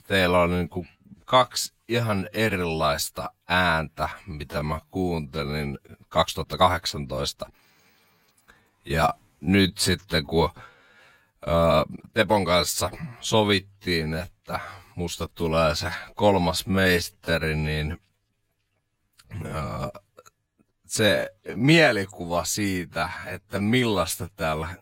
teillä oli niin kuin kaksi ihan erilaista ääntä, mitä mä kuuntelin 2018. Ja nyt sitten, kun ää, Tepon kanssa sovittiin, että musta tulee se kolmas meisteri, niin ää, se mielikuva siitä, että millaista täällä